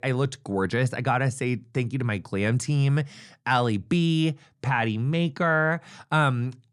I looked gorgeous. I gotta say thank you to my glam team, Allie B, Patty Maker, um,